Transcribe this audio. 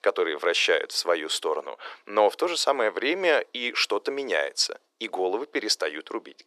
которые вращают в свою сторону, но в то же самое время и что-то меняется и головы перестают рубить.